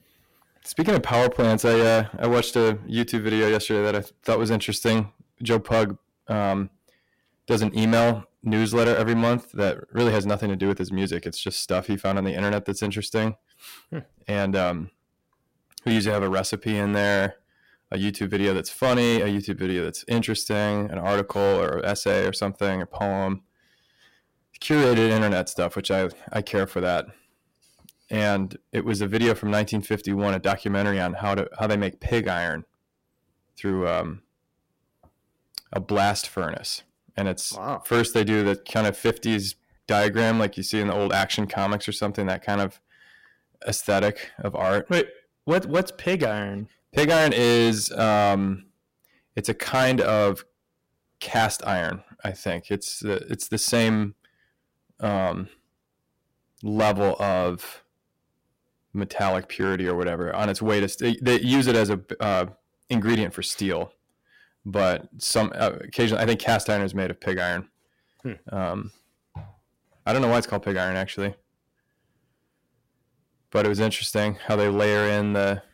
Speaking of power plants, I, uh, I watched a YouTube video yesterday that I thought was interesting. Joe Pug, um, does an email newsletter every month that really has nothing to do with his music. It's just stuff he found on the internet. That's interesting. Hmm. And, um, we usually have a recipe in there, a YouTube video. That's funny. A YouTube video. That's interesting. An article or essay or something, a poem curated internet stuff, which I, I care for that. And it was a video from 1951, a documentary on how to how they make pig iron through um, a blast furnace. And it's wow. first they do the kind of 50s diagram, like you see in the old action comics or something. That kind of aesthetic of art. Wait, what? What's pig iron? Pig iron is um, it's a kind of cast iron. I think it's it's the same um, level of Metallic purity or whatever. On its way to, st- they use it as a uh, ingredient for steel. But some, uh, occasionally, I think cast iron is made of pig iron. Hmm. um I don't know why it's called pig iron, actually. But it was interesting how they layer in the